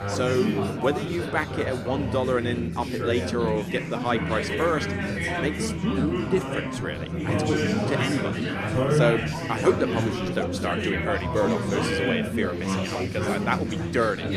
So whether you back it at $1 and then up it later or get the high price first makes no difference really at all to anybody so i hope that publishers don't start doing early bird offers as a way of fear of missing out because I, that would be dirty